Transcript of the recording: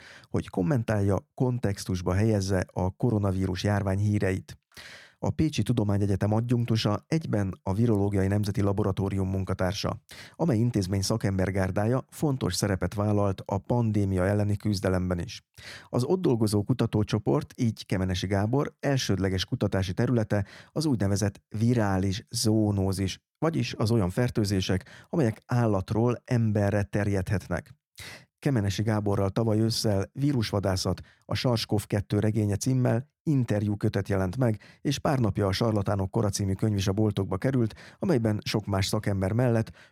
hogy kommentálja, kontextusba helyezze a koronavírus járvány híreit a Pécsi Tudományegyetem adjunktusa, egyben a Virológiai Nemzeti Laboratórium munkatársa, amely intézmény szakembergárdája fontos szerepet vállalt a pandémia elleni küzdelemben is. Az ott dolgozó kutatócsoport, így Kemenesi Gábor, elsődleges kutatási területe az úgynevezett virális zoonózis, vagyis az olyan fertőzések, amelyek állatról emberre terjedhetnek. Kemenesi Gáborral tavaly ősszel vírusvadászat a SARS-CoV-2 regénye címmel interjú kötet jelent meg, és pár napja a Sarlatánok koracímű könyv is a boltokba került, amelyben sok más szakember mellett